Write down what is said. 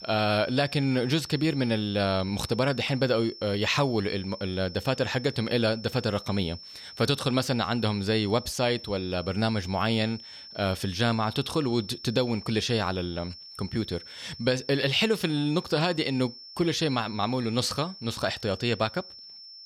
أه لكن جزء كبير من المختبرات الحين بداوا يحول الدفاتر حقتهم الى دفاتر رقميه فتدخل مثلا عندهم زي ويب سايت ولا برنامج معين في الجامعه تدخل وتدون كل شيء على الكمبيوتر بس الحلو في النقطه هذه انه كل شيء معمول نسخه نسخه احتياطيه باك